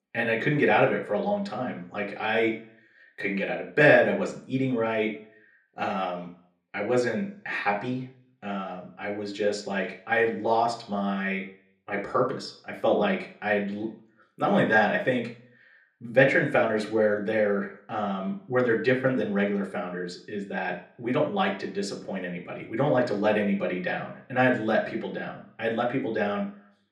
and i couldn't get out of it for a long time like i couldn't get out of bed i wasn't eating right um i wasn't happy um, i was just like i lost my my purpose i felt like i'd l- not only that, I think veteran founders where they're um, where they're different than regular founders is that we don't like to disappoint anybody. We don't like to let anybody down. And I had let people down. I had let people down.